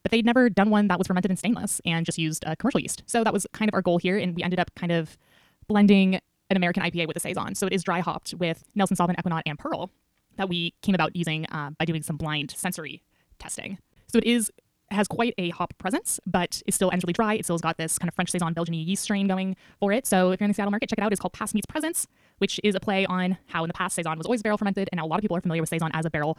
But They'd never done one that was fermented and stainless and just used uh, commercial yeast, so that was kind of our goal here. And we ended up kind of blending an American IPA with a Saison, so it is dry hopped with Nelson Solvent, Equinot, and Pearl that we came about using uh, by doing some blind sensory testing. So it is. It has quite a hop presence, but it still ends really dry. It still has got this kind of French Saison Belgian yeast strain going for it. So, if you're in the Seattle market, check it out. It's called Past Meats Presence, which is a play on how in the past Saison was always barrel fermented and now a lot of people are familiar with Saison as a barrel